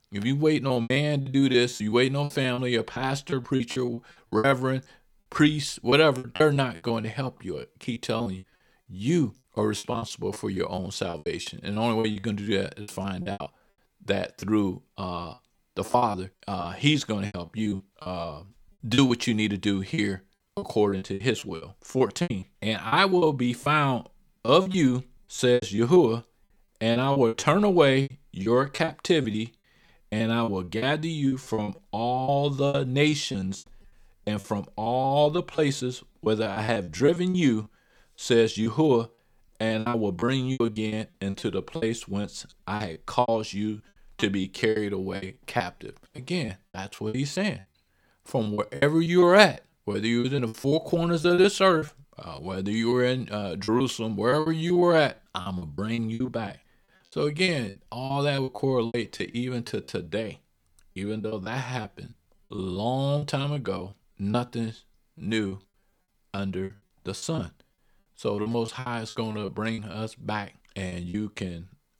If you're waiting on man to do this, you're waiting on family, a pastor, preacher, reverend, priest, whatever, they're not going to help you. I keep telling you, you are responsible for your own salvation. And the only way you're going to do that is find out that through uh, the father, uh, he's gonna help you uh, do what you need to do here according to his will. 14, and I will be found of you, says Yahuwah, and I will turn away your captivity, and I will gather you from all the nations and from all the places whether I have driven you, says Yahuwah, and I will bring you again into the place whence I had caused you to be carried away captive. Again, that's what he's saying. From wherever you are at, whether you was in the four corners of this earth, uh, whether you were in uh, Jerusalem, wherever you were at, I'ma bring you back. So again, all that would correlate to even to today, even though that happened a long time ago, nothing's new under the sun. So the Most High is gonna bring us back, and you can